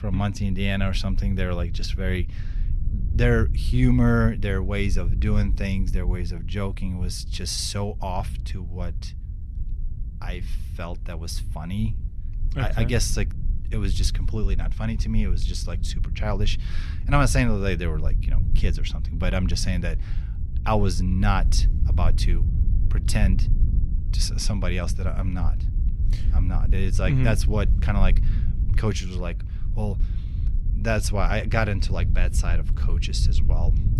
mm-hmm. Monty, Indiana, or something. They're like just very their humor, their ways of doing things, their ways of joking was just so off to what I felt that was funny. Okay. I, I guess like it was just completely not funny to me. It was just like super childish, and I'm not saying that they were like you know kids or something, but I'm just saying that. I was not about to pretend to somebody else that I'm not. I'm not. It's like mm-hmm. that's what kind of like coaches were like, "Well, that's why I got into like bad side of coaches as well